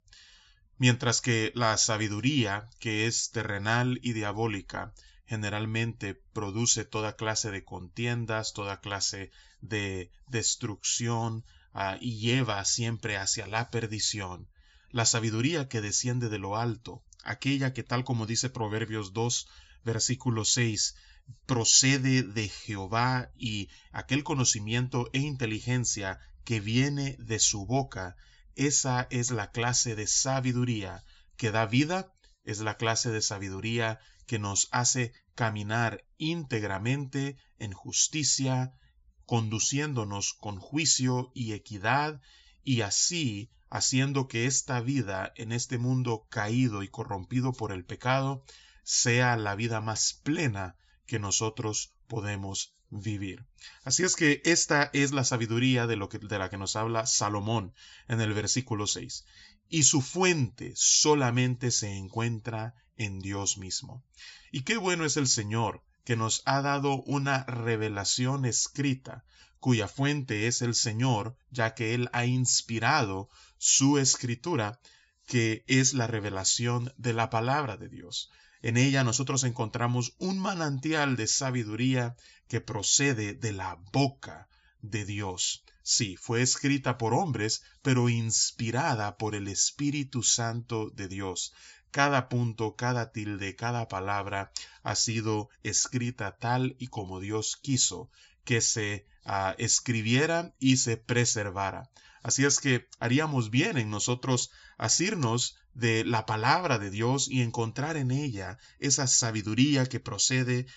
Mientras que la sabiduría, que es terrenal y diabólica, generalmente produce toda clase de contiendas, toda clase de destrucción uh, y lleva siempre hacia la perdición, la sabiduría que desciende de lo alto, aquella que tal como dice Proverbios 2, versículo 6, procede de Jehová y aquel conocimiento e inteligencia que viene de su boca, esa es la clase de sabiduría que da vida, es la clase de sabiduría que nos hace caminar íntegramente en justicia, conduciéndonos con juicio y equidad y así... Haciendo que esta vida en este mundo caído y corrompido por el pecado sea la vida más plena que nosotros podemos vivir. Así es que esta es la sabiduría de, lo que, de la que nos habla Salomón en el versículo 6. Y su fuente solamente se encuentra en Dios mismo. Y qué bueno es el Señor que nos ha dado una revelación escrita, cuya fuente es el Señor, ya que Él ha inspirado su escritura, que es la revelación de la palabra de Dios. En ella nosotros encontramos un manantial de sabiduría que procede de la boca de Dios. Sí, fue escrita por hombres, pero inspirada por el Espíritu Santo de Dios. Cada punto, cada tilde, cada palabra ha sido escrita tal y como Dios quiso, que se uh, escribiera y se preservara. Así es que haríamos bien en nosotros asirnos de la palabra de Dios y encontrar en ella esa sabiduría que procede